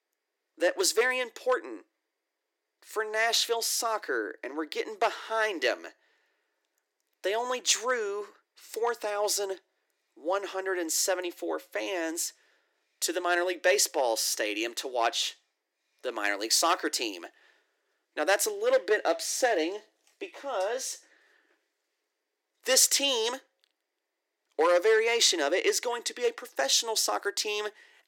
that was very important for Nashville soccer and we're getting behind them. They only drew 4,174 fans to the minor league baseball stadium to watch the minor league soccer team. Now, that's a little bit upsetting because this team, or a variation of it, is going to be a professional soccer team,